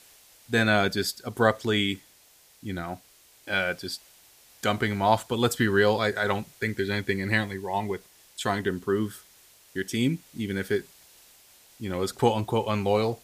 than uh just abruptly you know uh just dumping him off but let's be real i i don't think there's anything inherently wrong with trying to improve your team even if it you know is quote unquote unloyal